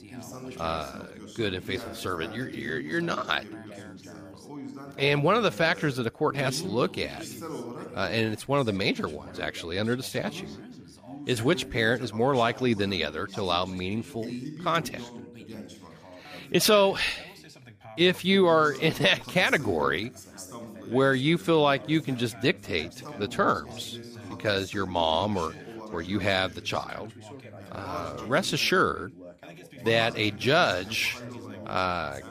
uh, good and faithful servant. You're you're you're not. And one of the factors that the court has to look at, uh, and it's one of the major ones actually under the statute, is which parent is more likely than the other to allow meaningful contact. And so, if you are in that category. Where you feel like you can just dictate the terms because your mom or or you have the child, uh, rest assured that a judge uh,